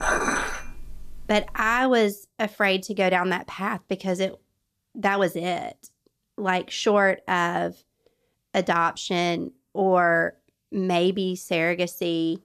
but I was afraid to go down that path because it that was it like short of adoption or maybe surrogacy